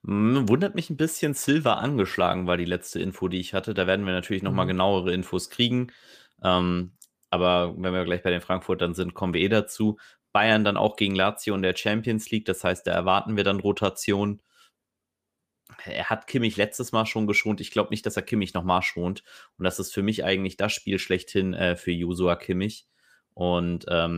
wundert mich ein bisschen Silva angeschlagen war die letzte Info die ich hatte da werden wir natürlich noch mhm. mal genauere Infos kriegen ähm, aber wenn wir gleich bei den Frankfurt dann sind kommen wir eh dazu Bayern dann auch gegen Lazio und der Champions League das heißt da erwarten wir dann Rotation er hat Kimmich letztes Mal schon geschont. Ich glaube nicht, dass er Kimmich nochmal schont. Und das ist für mich eigentlich das Spiel schlechthin äh, für Josua Kimmich. Und ähm,